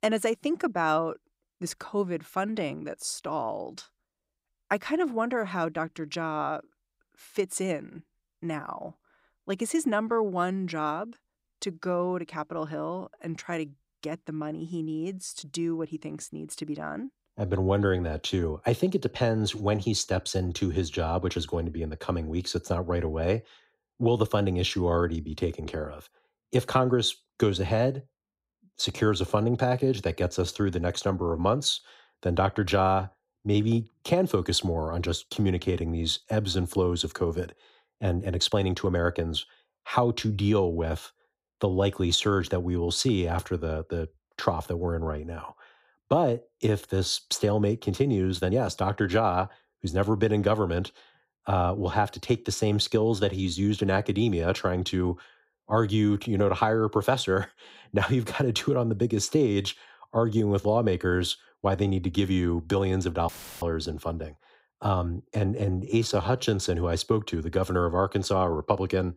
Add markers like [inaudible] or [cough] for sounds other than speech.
And as I think about this COVID funding that stalled. I kind of wonder how Dr. Jha fits in now. Like, is his number one job to go to Capitol Hill and try to get the money he needs to do what he thinks needs to be done? I've been wondering that too. I think it depends when he steps into his job, which is going to be in the coming weeks. It's not right away. Will the funding issue already be taken care of? If Congress goes ahead, secures a funding package that gets us through the next number of months, then Dr. Jha. Maybe can focus more on just communicating these ebbs and flows of COVID, and, and explaining to Americans how to deal with the likely surge that we will see after the the trough that we're in right now. But if this stalemate continues, then yes, Dr. Ja, who's never been in government, uh, will have to take the same skills that he's used in academia, trying to argue, you know, to hire a professor. [laughs] now you've got to do it on the biggest stage, arguing with lawmakers. Why they need to give you billions of dollars in funding. Um, and, and ASA Hutchinson, who I spoke to, the Governor of Arkansas, a Republican,